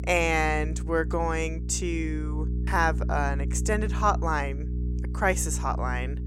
And we're going to have an extended hotline, a crisis hotline,